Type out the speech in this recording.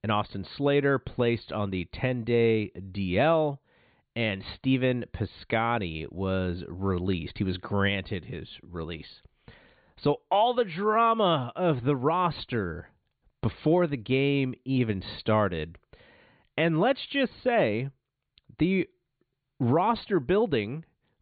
and Austin Slater placed on the ten day DL and Steven Piscotty was released he was granted his release so all the drama of the roster before the game even started and let's just say the roster building